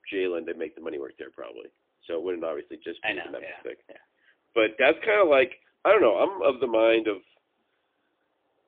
Jalen to make the money work there probably. So it wouldn't obviously just be the Memphis yeah, pick. Yeah. But that's kinda like I don't know, I'm of the mind of